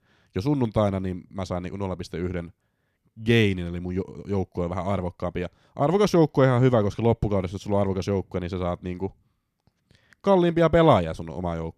jo sunnuntaina, niin mä sain niinku, 0,1 gainin, eli mun joukkue on vähän arvokkaampi. Ja arvokas joukkue on ihan hyvä, koska loppukaudessa, jos sulla on arvokas joukkue, niin sä saat kuin niinku kalliimpia pelaajia sun oma